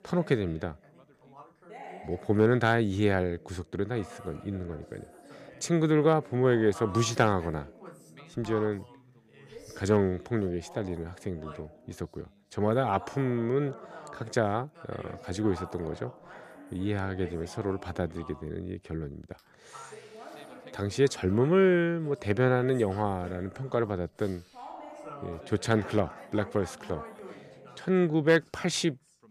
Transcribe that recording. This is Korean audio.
터놓게 됩니다. 뭐 보면은 다 이해할 구석들은 다 건, 있는 거니까요. 친구들과 부모에게서 무시당하거나 심지어는 가정 폭력에 시달리는 학생들도 있었고요. 저마다 아픔은 각자 어, 가지고 있었던 거죠. 이해하게 되면서로를 받아들게 이 되는 이 결론입니다. 당시에 젊음을 뭐 대변하는 영화라는 평가를 받았던 예, 조찬 클럽, 블랙버이스 클럽.